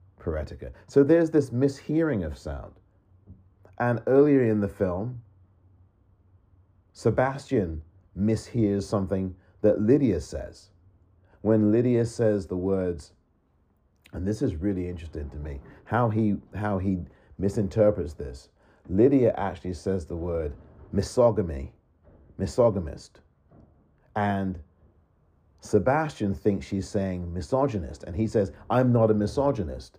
peretica. So there's this mishearing of sound. And earlier in the film, Sebastian mishears something that Lydia says. When Lydia says the words, and this is really interesting to me, how he, how he misinterprets this. Lydia actually says the word, Misogamy, misogamist. And Sebastian thinks she's saying misogynist. And he says, I'm not a misogynist.